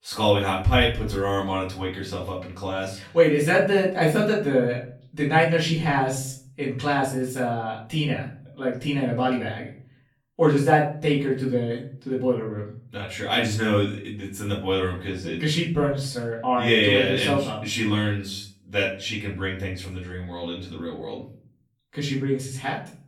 scalding hot pipe, puts her arm on it to wake herself up in class. Wait, is that the? I thought that the the nightmare she has in class is uh Tina, like Tina in a body bag, or does that take her to the to the boiler room? Not sure. I just know it's in the boiler room because because she burns her arm yeah, yeah, to wake yeah. herself and up. She learns that she can bring things from the dream world into the real world. Because she brings his hat.